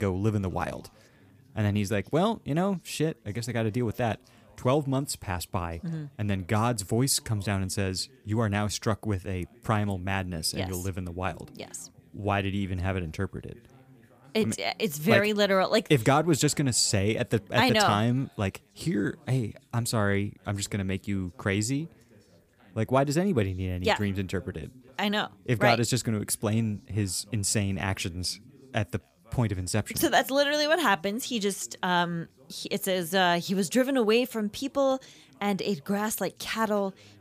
go live in the wild. And then he's like, well, you know, shit, I guess I got to deal with that. 12 months pass by, mm-hmm. and then God's voice comes down and says, you are now struck with a primal madness and yes. you'll live in the wild. Yes. Why did he even have it interpreted? I mean, it, it's very like, literal like if god was just going to say at the, at the time like here hey i'm sorry i'm just going to make you crazy like why does anybody need any yeah. dreams interpreted i know if god right. is just going to explain his insane actions at the point of inception so that's literally what happens he just um he, it says uh he was driven away from people and ate grass like cattle